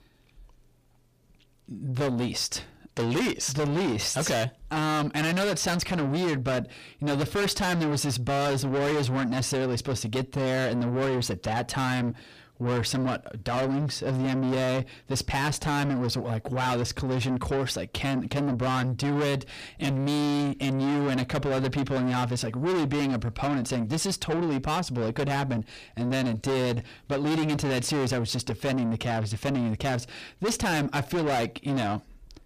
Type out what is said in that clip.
The least. The least, the least. Okay, um, and I know that sounds kind of weird, but you know, the first time there was this buzz, the Warriors weren't necessarily supposed to get there, and the Warriors at that time were somewhat darlings of the NBA. This past time, it was like, wow, this collision course, like can can LeBron do it? And me and you and a couple other people in the office, like really being a proponent, saying this is totally possible, it could happen, and then it did. But leading into that series, I was just defending the Cavs, defending the Cavs. This time, I feel like you know.